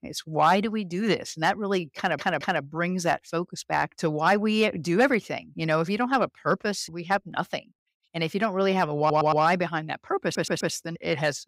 It's why do we do this? And that really kind of brings that focus back to why we do everything. You know, if you don't have a purpose, we have nothing. And if you don't really have a why behind that purpose, then it has